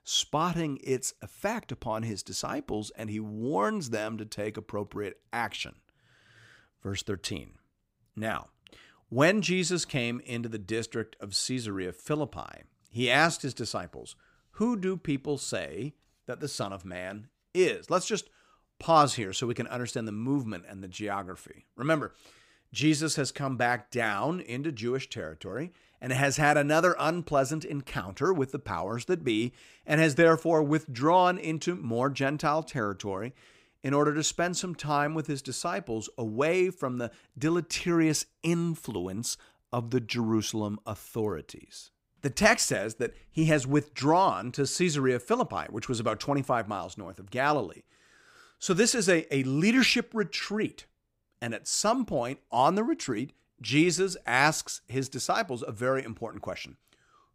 spotting its effect upon his disciples and he warns them to take appropriate action. Verse 13. Now, when Jesus came into the district of Caesarea Philippi, he asked his disciples, Who do people say that the Son of Man is? Let's just pause here so we can understand the movement and the geography. Remember, Jesus has come back down into Jewish territory and has had another unpleasant encounter with the powers that be and has therefore withdrawn into more Gentile territory in order to spend some time with his disciples away from the deleterious influence of the Jerusalem authorities. The text says that he has withdrawn to Caesarea Philippi, which was about 25 miles north of Galilee. So this is a, a leadership retreat. And at some point on the retreat, Jesus asks his disciples a very important question